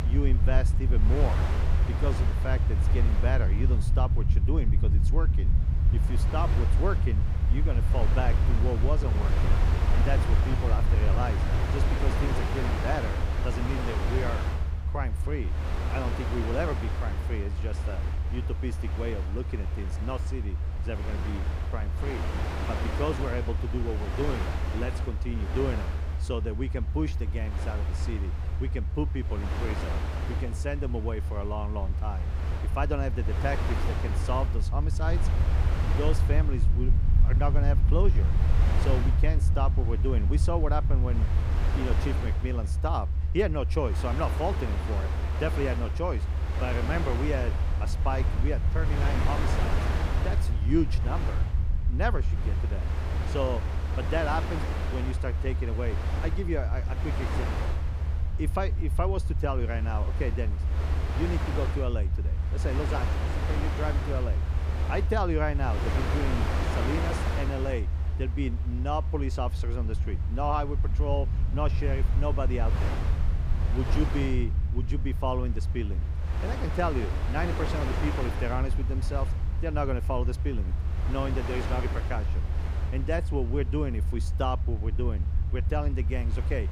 you invest even more. Because of the fact that it's getting better, you don't stop what you're doing because it's working. If you stop what's working, you're going to fall back to what wasn't working. And that's what people have to realize. Just because things are getting better doesn't mean that we are crime free. I don't think we will ever be crime free. It's just a utopistic way of looking at things. No city is ever going to be crime free. But because we're able to do what we're doing, let's continue doing it so that we can push the gangs out of the city. We can put people in prison. We can send them away for a long, long time. If I don't have the detectives that can solve those homicides, those families will, are not going to have closure. So we can't stop what we're doing. We saw what happened when you know, Chief McMillan stopped. He had no choice, so I'm not faulting him for it. Definitely had no choice. But I remember, we had a spike. We had 39 homicides. That's a huge number never should get to that so but that happens when you start taking away i give you a, a quick example if i if i was to tell you right now okay dennis you need to go to la today let's say los angeles okay you're driving to la i tell you right now that between salinas and la there'll be no police officers on the street no highway patrol no sheriff nobody out there would you, be, would you be following the speed limit and i can tell you 90% of the people if they're honest with themselves they are not going to follow the speed limit right. knowing that there is no repercussion and that's what we're doing if we stop what we're doing we're telling the gangs okay